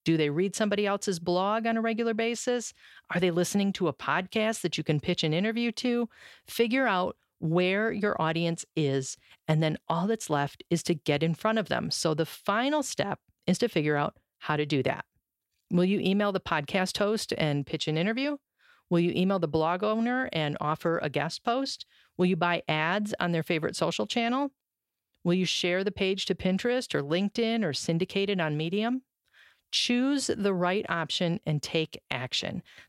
Do they read somebody else's blog on a regular basis? Are they listening to a podcast that you can pitch an interview to? Figure out where your audience is, and then all that's left is to get in front of them. So the final step is to figure out how to do that. Will you email the podcast host and pitch an interview? Will you email the blog owner and offer a guest post? Will you buy ads on their favorite social channel? Will you share the page to Pinterest or LinkedIn or syndicate it on Medium? Choose the right option and take action.